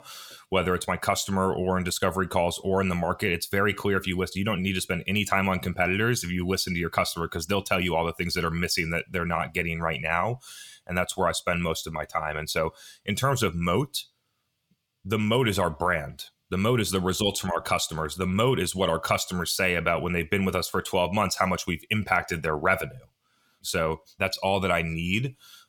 whether it's my customer or in discovery calls or in the market. It's very clear if you listen, you don't need to spend any time on competitors if you listen to your customer because they'll tell you all the things that are missing that they're not getting right now. And that's where I spend most of my time. And so, in terms of moat, the moat is our brand the moat is the results from our customers the moat is what our customers say about when they've been with us for 12 months how much we've impacted their revenue so that's all that i need